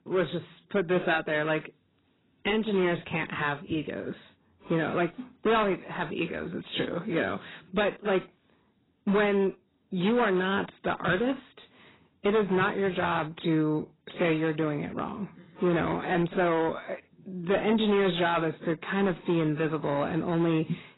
let's just put this out there, like, engineers can't have egos you know like we all have egos it's true you know but like when you are not the artist it is not your job to say you're doing it wrong you know and so the engineer's job is to kind of be invisible and only